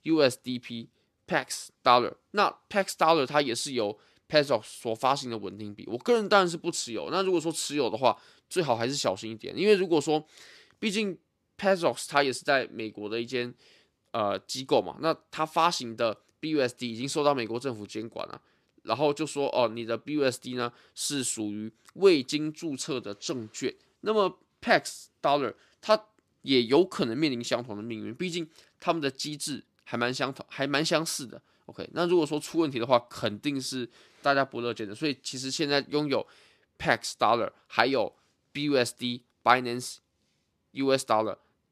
USDP Pax Dollar，那 Pax Dollar 它也是由 p a x o x 所发行的稳定币。我个人当然是不持有，那如果说持有的话，最好还是小心一点，因为如果说毕竟 Paxos 它也是在美国的一间。呃，机构嘛，那他发行的 BUSD 已经受到美国政府监管了，然后就说哦，你的 BUSD 呢是属于未经注册的证券，那么 Pax Dollar 它也有可能面临相同的命运，毕竟他们的机制还蛮相同，还蛮相似的。OK，那如果说出问题的话，肯定是大家不乐见的，所以其实现在拥有 Pax Dollar 还有 BUSD、Binance US Dollar